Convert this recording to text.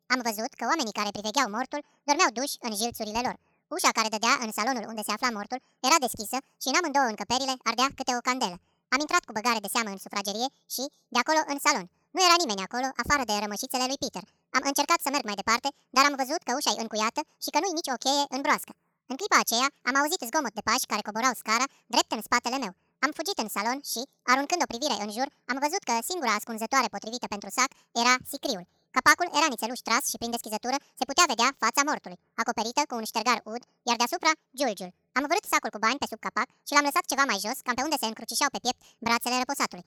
am văzut că oamenii care privegheau mortul dormeau duși în jilțurile lor. Ușa care dădea în salonul unde se afla mortul era deschisă și în amândouă încăperile ardea câte o candelă. Am intrat cu băgare de seamă în sufragerie și de acolo în salon. Nu era nimeni acolo afară de rămășițele lui Peter. Am încercat să merg mai departe, dar am văzut că ușa-i încuiată și că nu-i nici o cheie în broască. În clipa aceea am auzit zgomot de pași care coborau scara drept în spatele meu. Am fugit în salon și, aruncând o privire în jur, am văzut că singura ascunzătoare potrivită pentru sac era sicriul. Capacul era nițeluș tras și prin deschizătură se putea vedea fața mortului, acoperită cu un ștergar ud, iar deasupra Giulgiul. Am vărât sacul cu bani pe sub capac și l-am lăsat ceva mai jos, cam pe unde se încrucișau pe piept brațele răposatului.